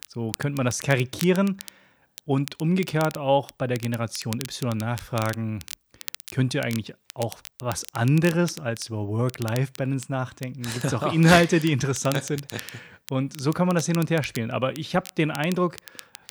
So könnte man das karikieren und umgekehrt auch bei der Generation Y nachfragen: Könnt ihr eigentlich auch? Was anderes als über Work-Life-Balance nachdenken, gibt es auch Inhalte, die interessant sind. Und so kann man das hin und her spielen. Aber ich habe den Eindruck,